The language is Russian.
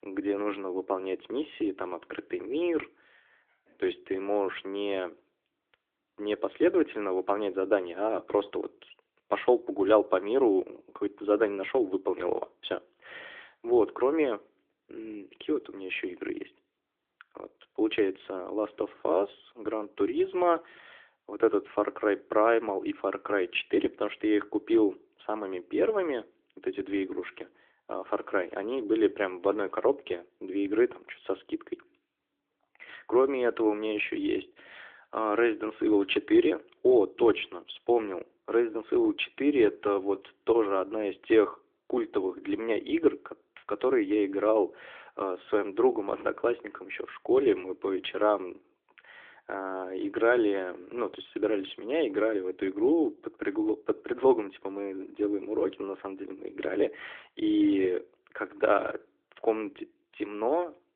где нужно выполнять миссии. Там открытый мир. То есть ты можешь не, не последовательно выполнять задания, а просто вот пошел, погулял по миру, какое-то задание нашел, выполнил его. Все. Вот, кроме... Какие вот у меня еще игры есть? Вот, получается «Last of Us», «Гранд Туризма». Вот этот Far Cry Primal и Far Cry 4, потому что я их купил самыми первыми. Вот эти две игрушки Far Cry. Они были прямо в одной коробке. Две игры там, что-то со скидкой. Кроме этого, у меня еще есть Resident Evil 4. О, точно, вспомнил. Resident Evil 4 это вот тоже одна из тех культовых для меня игр, в которые я играл с своим другом-одноклассником еще в школе. Мы по вечерам играли, ну то есть собирались у меня играли в эту игру под предлогом типа мы делаем уроки, но на самом деле мы играли и когда в комнате темно